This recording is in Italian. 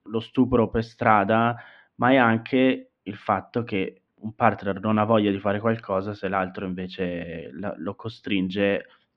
lo stupro per strada, ma è anche il fatto che un partner non ha voglia di fare qualcosa, se l'altro invece lo costringe